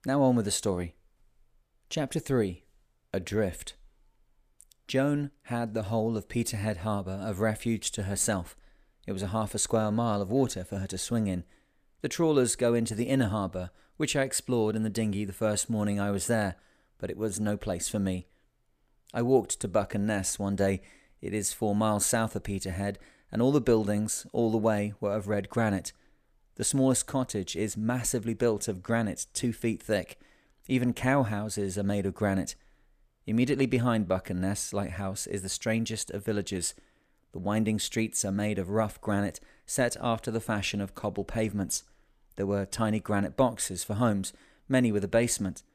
Now on with the story. Chapter three Adrift Joan had the whole of Peterhead Harbour of refuge to herself. It was a half a square mile of water for her to swing in. The trawlers go into the inner harbour, which I explored in the dinghy the first morning I was there, but it was no place for me. I walked to Buck and Ness one day. It is four miles south of Peterhead, and all the buildings, all the way, were of red granite. The smallest cottage is massively built of granite two feet thick. Even cow houses are made of granite. Immediately behind Buck and Ness Lighthouse is the strangest of villages. The winding streets are made of rough granite, set after the fashion of cobble pavements. There were tiny granite boxes for homes, many with a basement.